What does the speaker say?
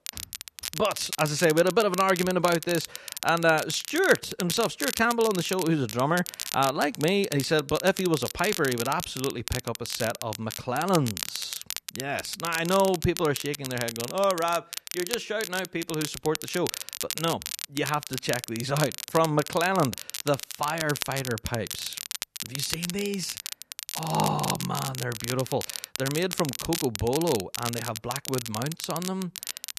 but as I say, we had a bit of an argument about this. And uh, Stuart himself, Stuart Campbell on the show, who's a drummer, uh, like me, he said, But if he was a piper, he would absolutely pick up a set of McClellans. Yes. Now, I know people are shaking their head going, Oh, Rob, you're just shouting out people who support the show. But no, you have to check these out. From McClelland, the firefighter pipes. Have you seen these? Oh, man, they're beautiful. They're made from Coco Bolo and they have blackwood mounts on them.